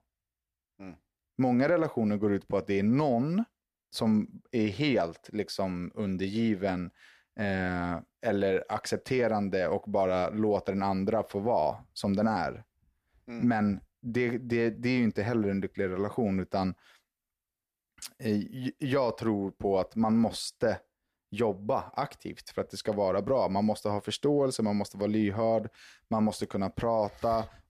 Mm. Många relationer går ut på att det är någon som är helt liksom undergiven eh, eller accepterande och bara låter den andra få vara som den är. Mm. Men det, det, det är ju inte heller en lycklig relation, utan jag tror på att man måste jobba aktivt för att det ska vara bra. Man måste ha förståelse, man måste vara lyhörd, man måste kunna prata